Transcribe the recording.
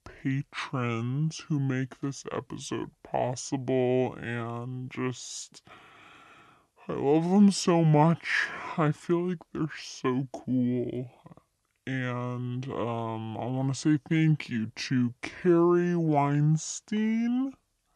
patrons who make this episode possible. And just, I love them so much. I feel like they're so cool. And um, I want to say thank you to Carrie Weinstein,